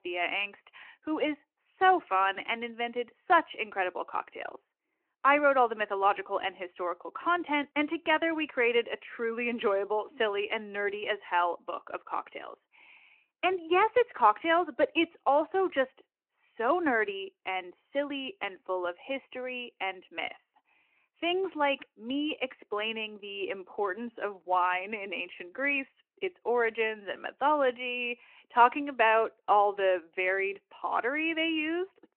Thea Angst, who is so fun and invented such incredible cocktails. I wrote all the mythological and historical content, and together we created a truly enjoyable, silly, and nerdy as hell book of cocktails. And yes, it's cocktails, but it's also just so nerdy and silly, and full of history and myth. Things like me explaining the importance of wine in ancient Greece, its origins and mythology, talking about all the varied pottery they used,